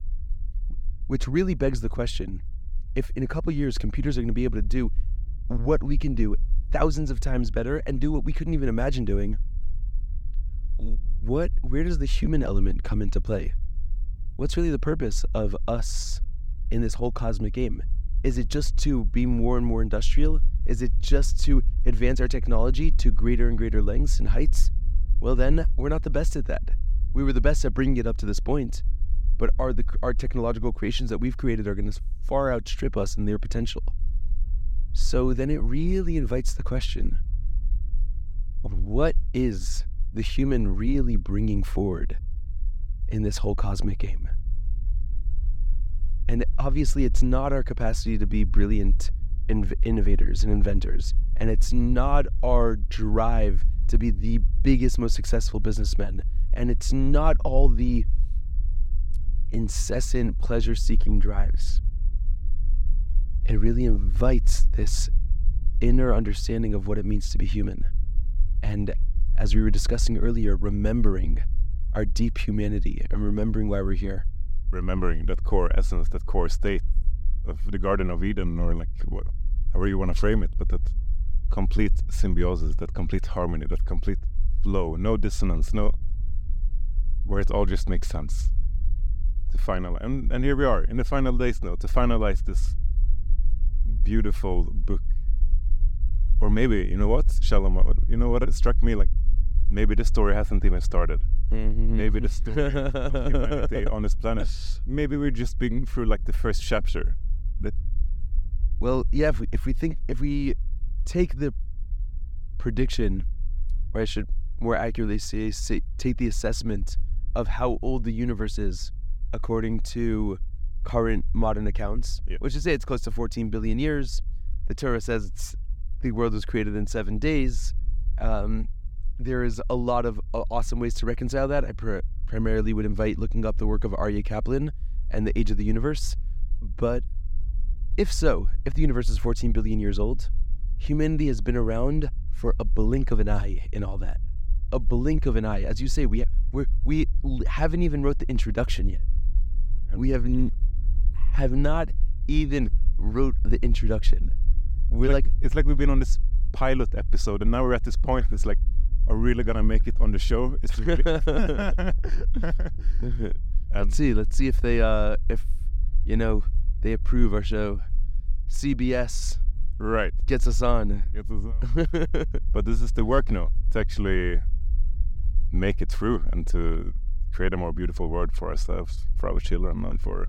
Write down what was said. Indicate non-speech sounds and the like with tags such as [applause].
which really begs the question if in a couple of years, computers are going to be able to do what we can do thousands of times better and do what we couldn't even imagine doing. What? Where does the human element come into play? What's really the purpose of us in this whole cosmic game? Is it just to be more and more industrial? Is it just to advance our technology to greater and greater lengths and heights? Well, then we're not the best at that. We were the best at bringing it up to this point, but are the our technological creations that we've created are going to far outstrip us in their potential? So then it really invites the question of what is. The human really bringing forward in this whole cosmic game. And obviously, it's not our capacity to be brilliant inv- innovators and inventors. And it's not our drive to be the biggest, most successful businessmen. And it's not all the incessant pleasure seeking drives. It really invites this inner understanding of what it means to be human. And as we were discussing earlier, remembering our deep humanity and remembering why we're here, remembering that core essence, that core state of the garden of eden or like, what, however you want to frame it, but that complete symbiosis, that complete harmony, that complete flow, no dissonance, no where it all just makes sense. to final, and, and here we are in the final days now, to finalize this beautiful book. or maybe, you know what, shalom, you know what it struck me like, Maybe the story hasn't even started. Mm-hmm. Maybe the story of [laughs] on this planet. Maybe we're just being through like the first chapter. But- well, yeah. If we, if we think, if we take the prediction, or I should more accurately say, say, take the assessment of how old the universe is, according to current modern accounts, yeah. which is say it's close to 14 billion years. The Torah says it's the world was created in seven days. Um, there is a lot of uh, awesome ways to reconcile that. I pr- primarily would invite looking up the work of Arya Kaplan and the Age of the Universe. But if so, if the universe is fourteen billion years old, humanity has been around for a blink of an eye. In all that, a blink of an eye. As you say, we ha- we we haven't even wrote the introduction yet. We, we have n- have not even wrote the introduction. We like, like it's like we've been on this pilot episode, and now we're at this point. Where it's like are really gonna make it on the show it's really- [laughs] and- let's see, let's see if they uh, if you know, they approve our show. CBS Right. Gets us on. Gets us on. [laughs] but this is the work now to actually make it through and to create a more beautiful world for ourselves, for our children and for